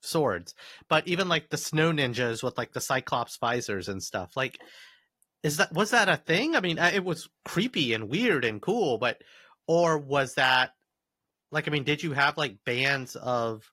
swords, but even like the snow ninjas with like the cyclops visors and stuff. Like, is that was that a thing? I mean, I, it was creepy and weird and cool, but or was that like, I mean, did you have like bands of